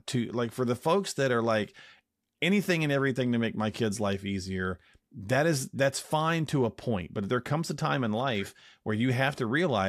to like for the folks that are like anything and everything to make my kids life easier that is that's fine to a point but there comes a time in life where you have to